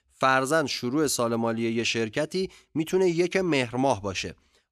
فرزن شروع سال مالی یه شرکتی میتونه یک مهر ماه باشه